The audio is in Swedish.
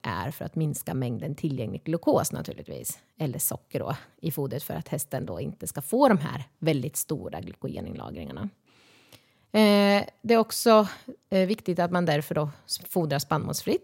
för att minska mängden tillgänglig glukos naturligtvis. Eller socker då i fodret för att hästen då inte ska få de här väldigt stora glukogeninlagringarna. Eh, det är också eh, viktigt att man därför då fodrar